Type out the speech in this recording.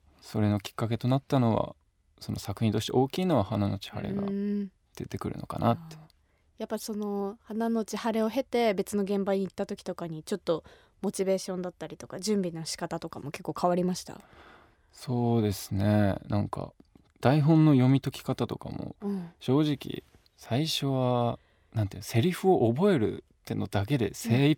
それのきっかけとなったのはその作品として大きいのは「花の千晴」が出てくるのかなって。うんやっぱその花のち晴れを経て別の現場に行った時とかにちょっとモチベーションだったりとか準備の仕方とかも結構変わりました。そうですね。なんか台本の読み解き方とかも、うん、正直最初はなんてうセリフを覚えるってのだけで精一